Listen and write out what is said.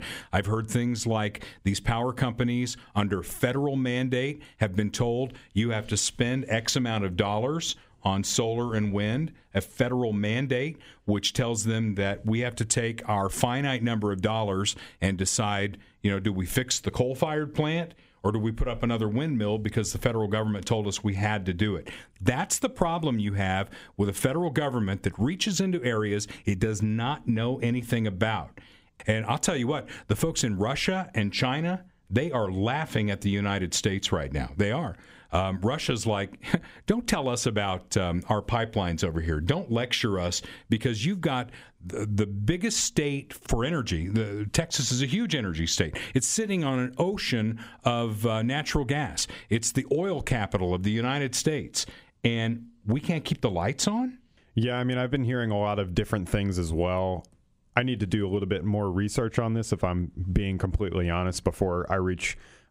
i've heard things like these power companies under federal mandate have been told you have to spend x amount of dollars on solar and wind a federal mandate which tells them that we have to take our finite number of dollars and decide, you know, do we fix the coal-fired plant or do we put up another windmill because the federal government told us we had to do it. That's the problem you have with a federal government that reaches into areas it does not know anything about. And I'll tell you what, the folks in Russia and China, they are laughing at the United States right now. They are um, Russia's like, don't tell us about um, our pipelines over here. Don't lecture us because you've got the, the biggest state for energy. the Texas is a huge energy state. It's sitting on an ocean of uh, natural gas. It's the oil capital of the United States and we can't keep the lights on. Yeah, I mean, I've been hearing a lot of different things as well. I need to do a little bit more research on this if I'm being completely honest before I reach,